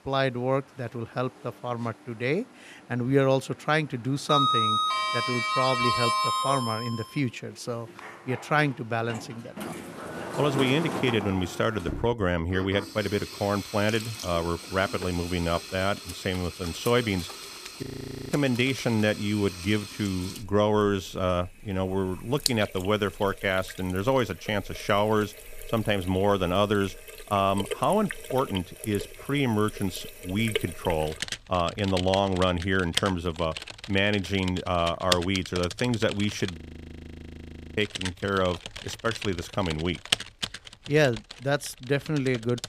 Applied work that will help the farmer today, and we are also trying to do something that will probably help the farmer in the future. So we are trying to balancing that out. Well, as we indicated when we started the program here, we had quite a bit of corn planted. Uh, we're rapidly moving up that, and same with soybeans. Is recommendation that you would give to growers? Uh, you know, we're looking at the weather forecast, and there's always a chance of showers, sometimes more than others. Um, how important is pre-emergence weed control uh, in the long run here, in terms of uh, managing uh, our weeds or the things that we should be take care of, especially this coming week? Yeah, that's definitely a good